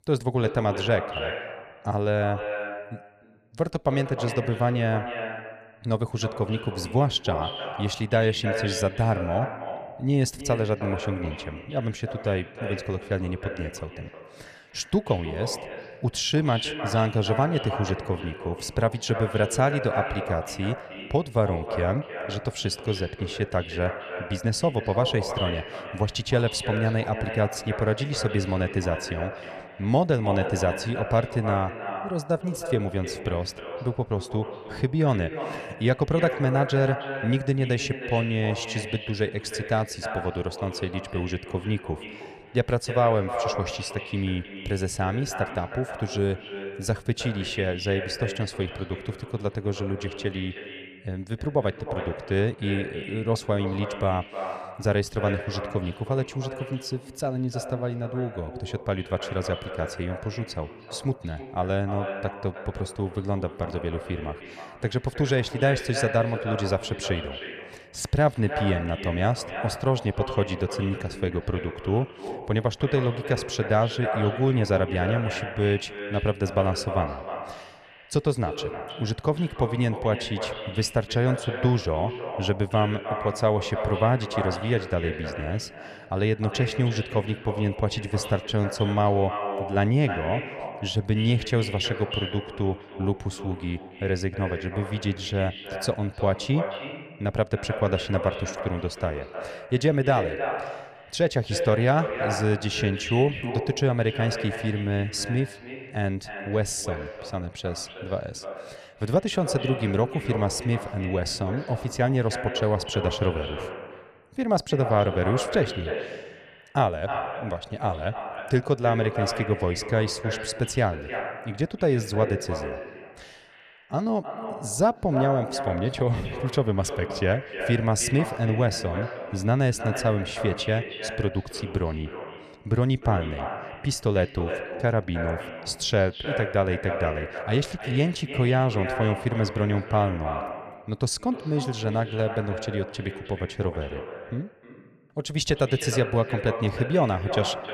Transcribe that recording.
to jest w ogóle temat rzeka, ale warto pamiętać, że zdobywanie. Nowych użytkowników, zwłaszcza jeśli dajesz im coś za darmo, nie jest wcale żadnym osiągnięciem. Ja bym się tutaj, mówiąc kolokwialnie, nie podniecał tym. Sztuką jest utrzymać zaangażowanie tych użytkowników, sprawić, żeby wracali do aplikacji pod warunkiem, że to wszystko zepnie się także biznesowo po waszej stronie. Właściciele wspomnianej aplikacji nie poradzili sobie z monetyzacją. Model monetyzacji oparty na Rozdawnictwie mówiąc wprost, był po prostu chybiony. I jako produkt manager nigdy nie daj się ponieść zbyt dużej ekscytacji z powodu rosnącej liczby użytkowników. Ja pracowałem w przeszłości z takimi prezesami startupów, którzy zachwycili się zajebistością swoich produktów, tylko dlatego, że ludzie chcieli wypróbować te produkty i rosła im liczba zarejestrowanych użytkowników, ale ci użytkownicy wcale nie zostawali na długo. Ktoś odpalił dwa, trzy razy aplikację i ją porzucał. Smutne, ale no, tak to po prostu wygląda w bardzo wielu firmach. Także powtórzę, jeśli dajesz coś za darmo, to ludzie zawsze przyjdą. Sprawny PM natomiast ostrożnie podchodzi do cennika swojego produktu, ponieważ tutaj logika sprzedaży i ogólnie zarabiania musi być naprawdę zbalansowana. Co to znaczy? Użytkownik powinien płacić wystarczająco dużo, żeby Wam opłacało się prowadzić i rozwijać dalej biznes, ale jednocześnie użytkownik powinien płacić wystarczająco mało dla niego, żeby nie chciał z Waszego produktu lub usługi rezygnować, żeby widzieć, że to co on płaci, naprawdę przekłada się na wartość, którą dostaje. Jedziemy dalej. Trzecia historia z 10 dotyczy amerykańskiej firmy Smith and Wesson, pisane przez 2S. W 2002 roku firma Smith Wesson oficjalnie rozpoczęła sprzedaż rowerów. Firma sprzedawała rowery już wcześniej, ale, właśnie ale, tylko dla amerykańskiego wojska i służb specjalnych. I gdzie tutaj jest zła decyzja? Ano, zapomniałem wspomnieć o kluczowym aspekcie. Firma Smith Wesson znana jest na całym świecie z produkcji broni, broni palnej. Pistoletów, karabinów, strzelb dalej. A jeśli klienci kojarzą Twoją firmę z bronią palną, no to skąd myśl, że nagle będą chcieli od Ciebie kupować rowery? Hmm? Oczywiście ta decyzja była kompletnie chybiona, chociaż